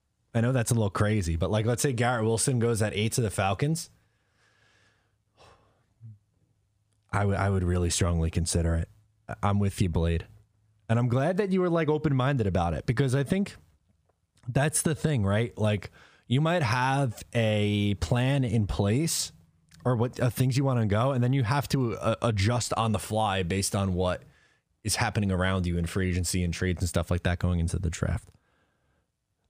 I know that's a little crazy, but like, let's say Garrett Wilson goes at eight to the Falcons. I would I would really strongly consider it I'm with you blade and I'm glad that you were like open-minded about it because I think that's the thing right like you might have a plan in place or what uh, things you want to go and then you have to uh, adjust on the fly based on what is happening around you in free agency and trades and stuff like that going into the draft